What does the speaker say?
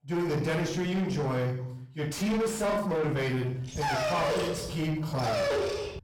doing the dentistry you enjoy, your team is self motivated, and your profits keep climbing.